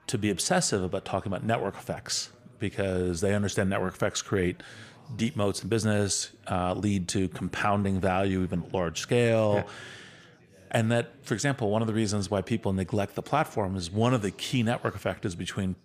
to be obsessive about talking about network effects because they understand network effects create deep moats in business, uh, lead to compounding value even at large scale, and that, for example, one of the reasons why people neglect the platform is one of the key network effects between.